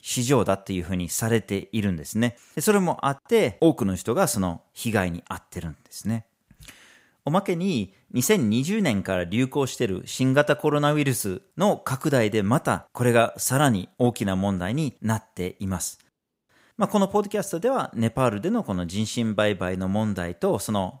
市場だっていうふうにされているんですねそれもあって多くの人がその被害に遭ってるんですねおまけに2020年から流行している新型コロナウイルスの拡大でまたこれがさらにに大きなな問題になっています、まあ、このポッドキャストではネパールでのこの人身売買の問題とその